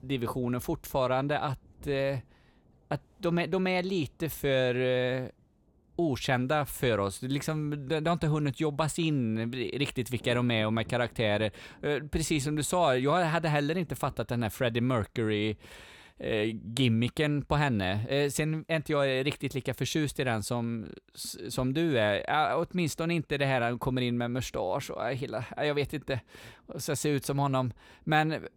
fortfarande, att, eh, att de, är, de är lite för... Eh, okända för oss. Liksom, det de har inte hunnit jobbas in riktigt vilka de är och med karaktärer. Precis som du sa, jag hade heller inte fattat den här Freddie Mercury-gimmicken eh, på henne. Eh, sen är inte jag riktigt lika förtjust i den som, som du är. Eh, åtminstone inte det här han kommer in med mustasch och eh, hela, eh, jag vet inte, hur så jag ser ut som honom. Men